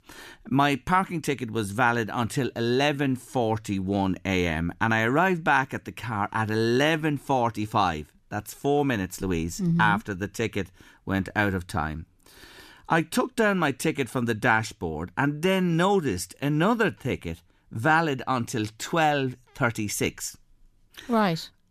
My parking ticket was valid until 11.41am and I arrived back at the car at 11.45. That's four minutes, Louise, mm-hmm. after the ticket went out of time. I took down my ticket from the dashboard and then noticed another ticket valid until 12.36. Right.